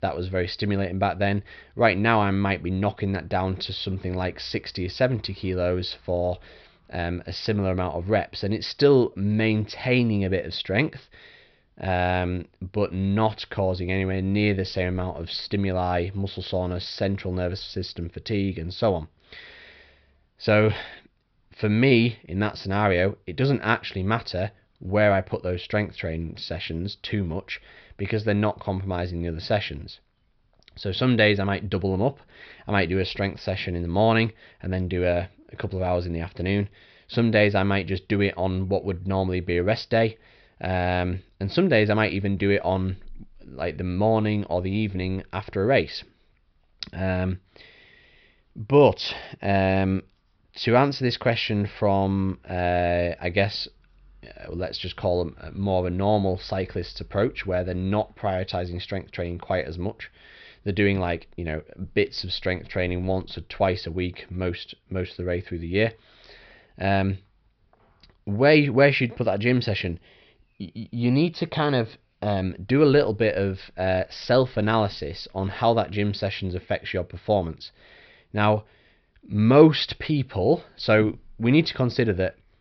was very stimulating back then. Right now, I might be knocking that down to something like 60 or 70 kilos for um, a similar amount of reps. And it's still maintaining a bit of strength, um, but not causing anywhere near the same amount of stimuli, muscle soreness, central nervous system fatigue, and so on. So, for me in that scenario, it doesn't actually matter where I put those strength training sessions too much because they're not compromising the other sessions so some days i might double them up i might do a strength session in the morning and then do a, a couple of hours in the afternoon some days i might just do it on what would normally be a rest day um, and some days i might even do it on like the morning or the evening after a race um, but um, to answer this question from uh, i guess uh, let's just call them more of a normal cyclist's approach where they're not prioritizing strength training quite as much they're doing like you know bits of strength training once or twice a week most most of the way through the year Um, where, where should you put that gym session y- you need to kind of um, do a little bit of uh, self analysis on how that gym sessions affects your performance now most people so we need to consider that